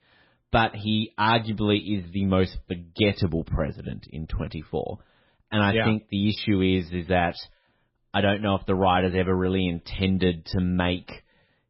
but he arguably is the most forgettable president in twenty four, and I yeah. think the issue is is that. I don't know if the writers ever really intended to make